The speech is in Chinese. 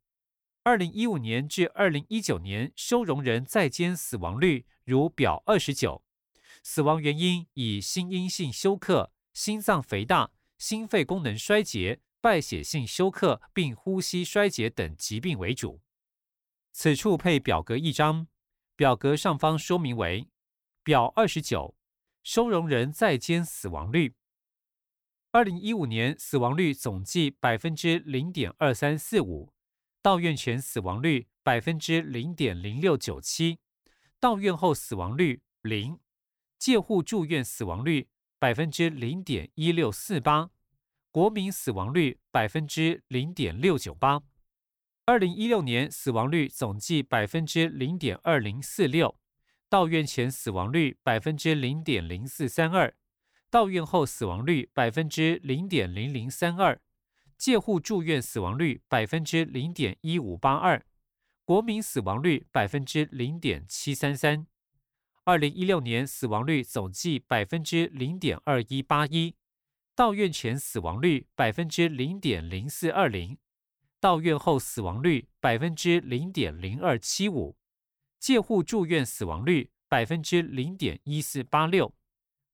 ，二零一五年至二零一九年收容人在监死亡率如表二十九，死亡原因以心因性休克、心脏肥大、心肺功能衰竭、败血性休克并呼吸衰竭等疾病为主。此处配表格一张，表格上方说明为表二十九，收容人在监死亡率。二零一五年死亡率总计百分之零点二三四五，到院前死亡率百分之零点零六九七，到院后死亡率零，介护住院死亡率百分之零点一六四八，国民死亡率百分之零点六九八。二零一六年死亡率总计百分之零点二零四六，到院前死亡率百分之零点零四三二。到院后死亡率百分之零点零零三二，介护住院死亡率百分之零点一五八二，国民死亡率百分之零点七三三，二零一六年死亡率总计百分之零点二一八一，到院前死亡率百分之零点零四二零，到院后死亡率百分之零点零二七五，介护住院死亡率百分之零点一四八六。